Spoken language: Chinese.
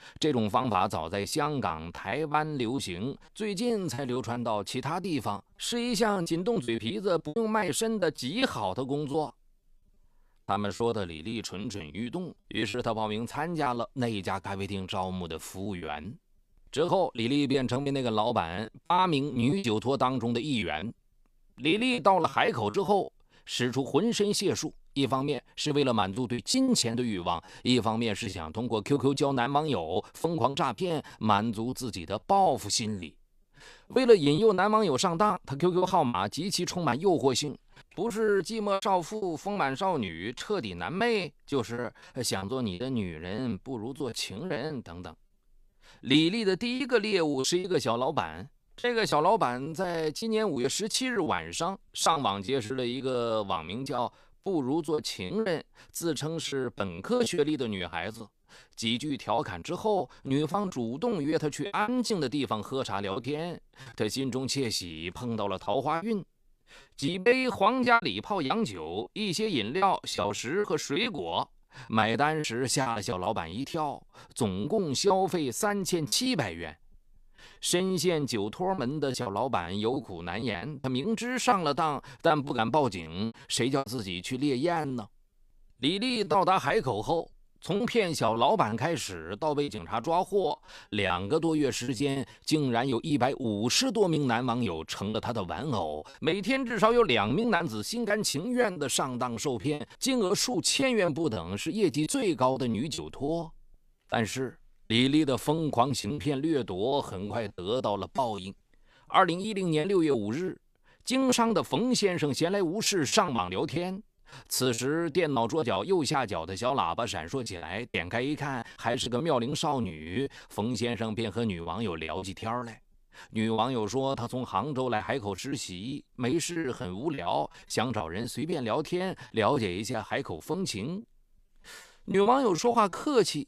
这种方法早在香港、台湾流行，最近才流传到其他地方，是一项仅动嘴皮子、不用卖身的极好的工作。他们说的李丽蠢蠢欲动，于是他报名参加了那一家咖啡厅招募的服务员。之后，李丽便成为那个老板八名女酒托当中的一员。李丽到了海口之后，使出浑身解数，一方面是为了满足对金钱的欲望，一方面是想通过 QQ 交男网友，疯狂诈骗，满足自己的报复心理。为了引诱男网友上当，他 QQ 号码极其充满诱惑性。不是寂寞少妇、丰满少女彻底难寐，就是想做你的女人不如做情人等等。李丽的第一个猎物是一个小老板，这个小老板在今年五月十七日晚上上网结识了一个网名叫“不如做情人”，自称是本科学历的女孩子。几句调侃之后，女方主动约他去安静的地方喝茶聊天，他心中窃喜，碰到了桃花运。几杯皇家礼炮洋酒，一些饮料、小食和水果。买单时吓了小老板一跳，总共消费三千七百元。深陷酒托门的小老板有苦难言，他明知上了当，但不敢报警，谁叫自己去烈焰呢？李丽到达海口后。从骗小老板开始，到被警察抓获，两个多月时间，竟然有一百五十多名男网友成了她的玩偶。每天至少有两名男子心甘情愿地上当受骗，金额数千元不等，是业绩最高的女酒托。但是李丽的疯狂行骗掠夺很快得到了报应。二零一零年六月五日，经商的冯先生闲来无事上网聊天。此时，电脑桌角右下角的小喇叭闪烁起来，点开一看，还是个妙龄少女。冯先生便和女网友聊起天来。女网友说，她从杭州来海口实习，没事很无聊，想找人随便聊天，了解一下海口风情。女网友说话客气